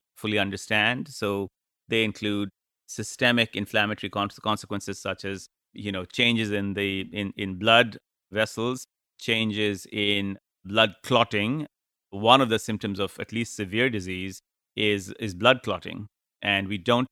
fully understand. So they include systemic inflammatory con- consequences such as, you know, changes in the in, in blood vessels, changes in blood clotting. One of the symptoms of at least severe disease is is blood clotting. And we don't